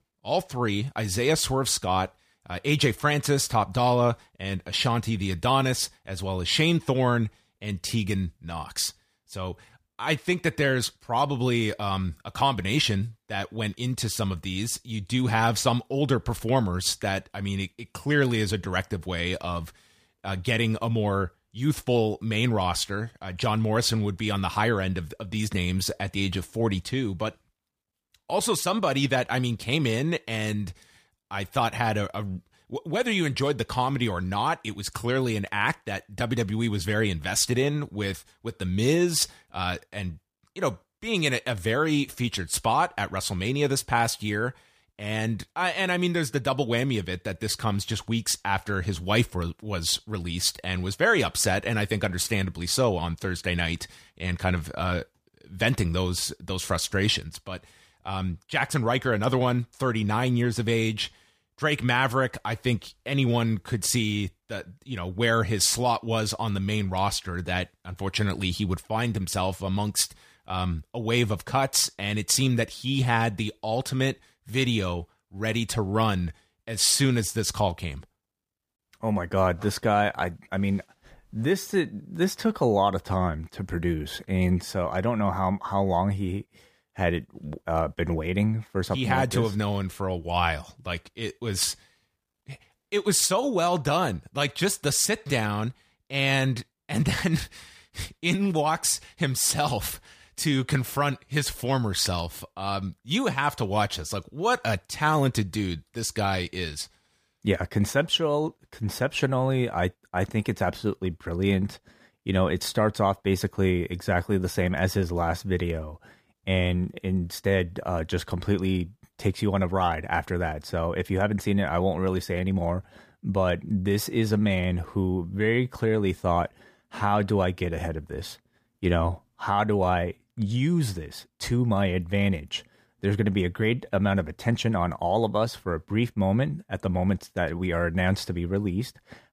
all three Isaiah Swerve Scott, uh, AJ Francis, Top Dollar, and Ashanti the Adonis, as well as Shane Thorne and Tegan Knox. So, I think that there's probably um, a combination that went into some of these. You do have some older performers that, I mean, it, it clearly is a directive way of uh, getting a more youthful main roster. Uh, John Morrison would be on the higher end of, of these names at the age of 42, but also somebody that, I mean, came in and I thought had a. a whether you enjoyed the comedy or not, it was clearly an act that WWE was very invested in, with with The Miz, uh, and you know being in a, a very featured spot at WrestleMania this past year, and I, and I mean there's the double whammy of it that this comes just weeks after his wife re- was released and was very upset, and I think understandably so on Thursday night, and kind of uh, venting those those frustrations. But um, Jackson Riker, another one, 39 years of age. Drake Maverick, I think anyone could see that you know where his slot was on the main roster. That unfortunately he would find himself amongst um, a wave of cuts, and it seemed that he had the ultimate video ready to run as soon as this call came. Oh my God, this guy! I I mean, this this took a lot of time to produce, and so I don't know how how long he had it uh, been waiting for something he had like this. to have known for a while like it was it was so well done like just the sit down and and then in walks himself to confront his former self um you have to watch this like what a talented dude this guy is yeah conceptual conceptually i i think it's absolutely brilliant you know it starts off basically exactly the same as his last video and instead uh, just completely takes you on a ride after that. So, if you haven't seen it, I won't really say any more, but this is a man who very clearly thought, "How do I get ahead of this? You know, how do I use this to my advantage?" There's going to be a great amount of attention on all of us for a brief moment at the moment that we are announced to be released.